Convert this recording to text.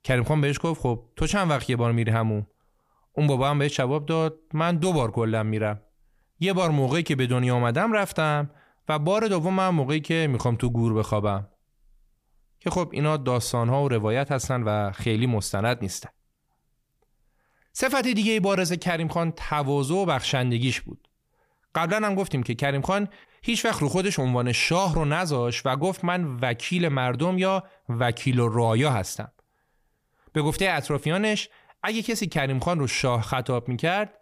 کریم خان بهش گفت خب تو چند وقت یه بار میری همون اون بابا هم به جواب داد من دو بار کلم میرم یه بار موقعی که به دنیا آمدم رفتم و بار دوم هم موقعی که میخوام تو گور بخوابم که خب اینا داستان ها و روایت هستن و خیلی مستند نیستن صفت دیگه بارز کریم خان تواضع و بخشندگیش بود قبلا هم گفتیم که کریم خان هیچ وقت رو خودش عنوان شاه رو نذاش و گفت من وکیل مردم یا وکیل و رایا هستم به گفته اطرافیانش اگه کسی کریم خان رو شاه خطاب میکرد